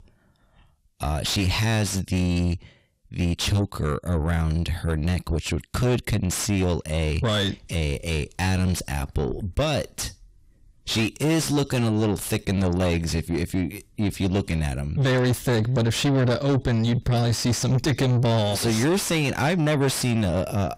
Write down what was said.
uh she has the the choker around her neck which could conceal a right. a a adam's apple but she is looking a little thick in the legs, if you if you if you looking at them. Very thick, but if she were to open, you'd probably see some dick and balls. So you're saying I've never seen a a,